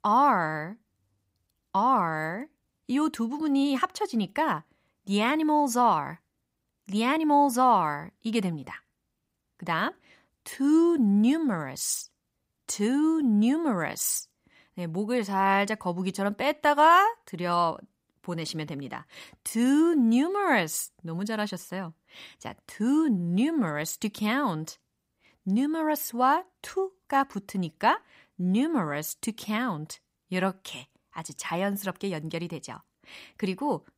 are. are. 이두 부분이 합쳐지니까, the animals are. The animals are. 이게 됩니다. 그 다음, too numerous. Too numerous. 목을 살짝 거북이처럼 뺐다가 들여 보내시면 됩니다. Too numerous. 너무 잘하셨어요. 자, too numerous to count. numerous와 too가 붙으니까, numerous to count 이렇게 아주 자연스럽게 연결이 되죠. 그리고